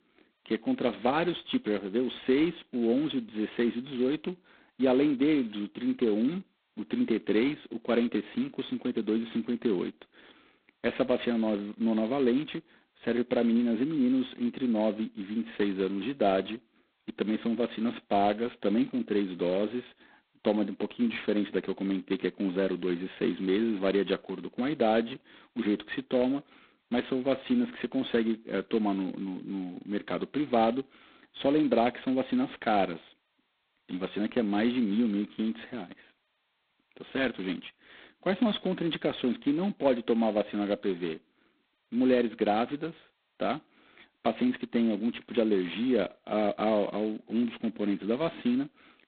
que é contra vários tipos: o 6, o 11, o 16 e o 18. E além deles, o 31, o 33, o 45, o 52 e o 58. Essa vacina nona valente serve para meninas e meninos entre 9 e 26 anos de idade. E também são vacinas pagas, também com três doses. Toma um pouquinho diferente da que eu comentei, que é com 0, 2 e 6 meses. Varia de acordo com a idade, o jeito que se toma. Mas são vacinas que você consegue é, tomar no, no, no mercado privado. Só lembrar que são vacinas caras. Tem vacina que é mais de R$ 1.000, R$ reais. Tá certo, gente? Quais são as contraindicações que não pode tomar vacina HPV? Mulheres grávidas, tá? Pacientes que têm algum tipo de alergia a, a, a um dos componentes da vacina